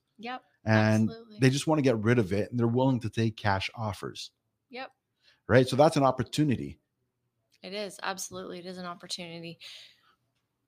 Yep. And Absolutely. they just want to get rid of it and they're willing to take cash offers. Yep. Right. So that's an opportunity. It is. Absolutely. It is an opportunity.